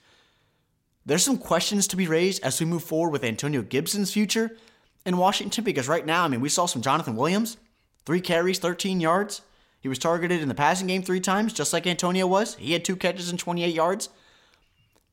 there's some questions to be raised as we move forward with antonio gibson's future in washington because right now i mean we saw some jonathan williams three carries 13 yards he was targeted in the passing game three times just like antonio was he had two catches in 28 yards